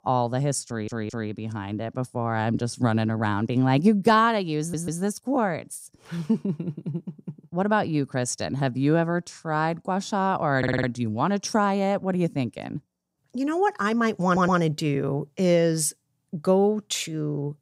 all the history behind it before I'm just running around being like, you got to use this quartz. What about you, Kristen? Have you ever tried Gua Sha or do you want to try it? What are you thinking? You know what, I might want to do is go to